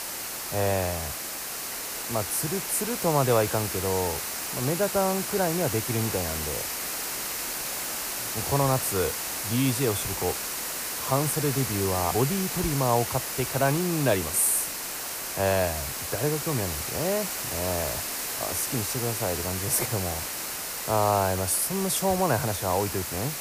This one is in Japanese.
。えー、まあ、ツルツルとまではいかんけど、まあ、目立たんくらいにはできるみたいなんで。この夏、DJ を知る子、半袖デビューは、ボディトリマーを買ってからになります。えー、誰が興味あないんでね。ええー、好きにしてくださいって感じですけども。あ、まあ、いま、そんなしょうもない話は置いといてね。